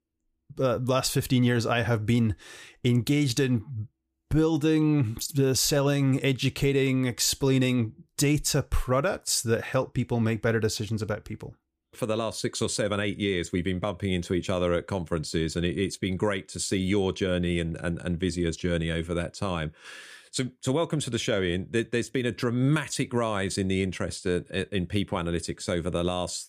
the uh, last 15 years, I have been engaged in building, uh, selling, educating, explaining data products that help people make better decisions about people. For the last six or seven, eight years, we've been bumping into each other at conferences, and it, it's been great to see your journey and, and, and Vizier's journey over that time. So, so welcome to the show, Ian. There's been a dramatic rise in the interest of, in people analytics over the last